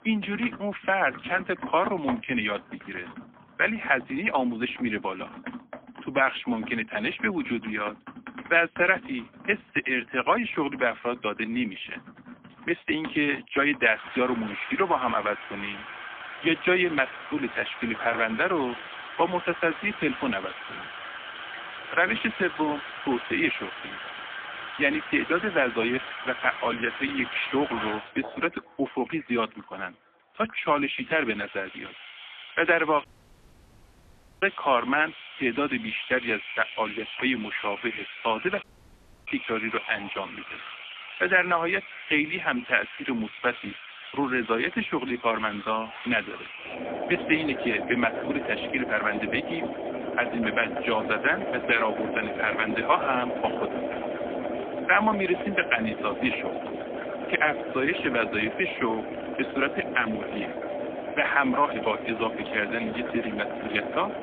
اینجوری اون فرد چند تا کار رو ممکنه یاد بگیره ولی هزینه آموزش میره بالا. تو بخش ممکنه تنش به وجود بیاد و از طرفی حس ارتقای شغلی به افراد داده نمیشه. مثل اینکه جای دستیار و منشی رو با هم عوض کنیم یا جای مسئول تشکیل پرونده رو با متصدی تلفن عوض کنیم. روش سوم توسعه شغلیه. یعنی تعداد وظایف و فعالیت های یک شغل رو به صورت افقی زیاد میکنن تا چالشی تر به نظر بیاد. و در واقع کارمند تعداد بیشتری از فعالیت های مشابه ساده و تکراری رو انجام میده. و در نهایت خیلی هم تأثیر مثبتی رو رضایت شغلی کارمندا نداره. مثل اینه که به مسئول تشکیل پرونده بگیم از این به بعد جا زدن و درآوردن پرونده ها هم با خودته. و اما میرسیم به غنیسازی شغل که افزایش وظایف شغل به صورت عمودیه و همراه با اضافه کردن یه سری مسئولیت ها